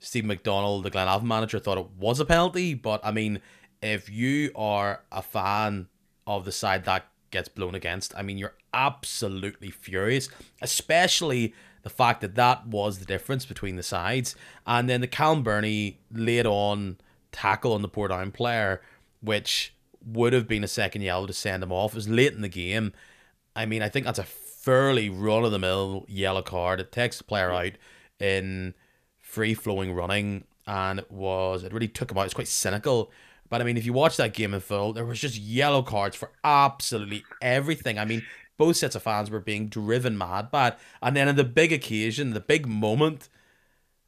Steve McDonald, the Glen Alvin manager, thought it was a penalty. But, I mean, if you are a fan of the side that gets blown against, I mean, you're absolutely furious. Especially the fact that that was the difference between the sides. And then the Calm Burney late on tackle on the poor down player, which would have been a second yellow to send him off. It was late in the game. I mean, I think that's a fairly run-of-the-mill yellow card. It takes the player out in... Free flowing running and it was it really took about? It's quite cynical, but I mean, if you watch that game in full, there was just yellow cards for absolutely everything. I mean, both sets of fans were being driven mad. But and then on the big occasion, the big moment,